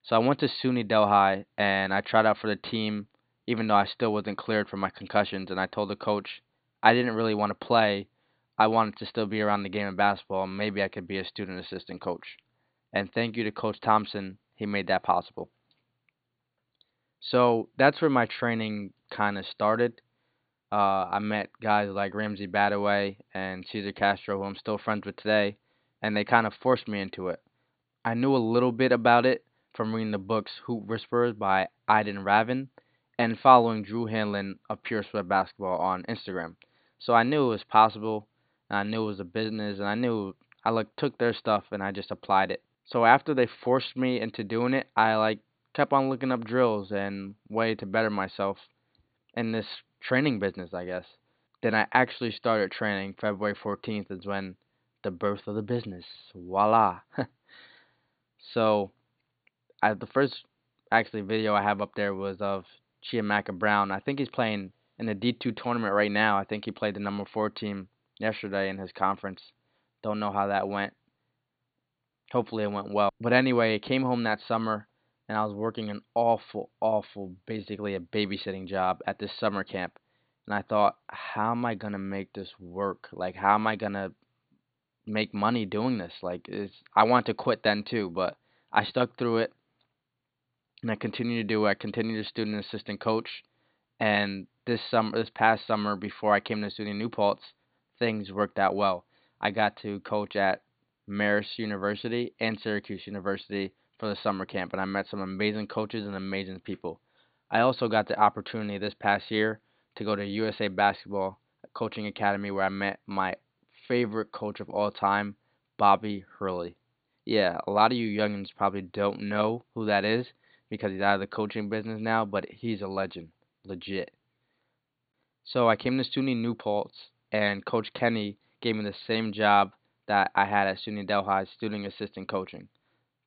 So I went to SUNY Delhi and I tried out for the team, even though I still wasn't cleared for my concussions. And I told the coach, I didn't really want to play. I wanted to still be around the game of basketball. And maybe I could be a student assistant coach. And thank you to Coach Thompson, he made that possible. So that's where my training kind of started. Uh, i met guys like ramsey Badaway and cesar castro who i'm still friends with today and they kind of forced me into it i knew a little bit about it from reading the books hoop whisperers by iden raven and following drew hanlon of pure sweat basketball on instagram so i knew it was possible and i knew it was a business and i knew i like took their stuff and i just applied it so after they forced me into doing it i like kept on looking up drills and way to better myself in this Training business, I guess. Then I actually started training. February fourteenth is when the birth of the business. Voila. so, I, the first actually video I have up there was of Chiamaka Brown. I think he's playing in the D two tournament right now. I think he played the number four team yesterday in his conference. Don't know how that went. Hopefully, it went well. But anyway, it came home that summer. And I was working an awful, awful, basically a babysitting job at this summer camp. and I thought, how am I gonna make this work? Like how am I gonna make money doing this? like it's, I wanted to quit then too, but I stuck through it, and I continued to do it. I continued to student assistant coach, and this summer this past summer, before I came to student New Paltz, things worked out well. I got to coach at Maris University and Syracuse University. For the summer camp, and I met some amazing coaches and amazing people. I also got the opportunity this past year to go to USA Basketball Coaching Academy where I met my favorite coach of all time, Bobby Hurley. Yeah, a lot of you youngins probably don't know who that is because he's out of the coaching business now, but he's a legend, legit. So I came to SUNY New Paltz and Coach Kenny gave me the same job that I had at SUNY Delhi Student Assistant Coaching.